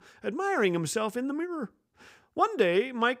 admiring himself in the mirror. One day,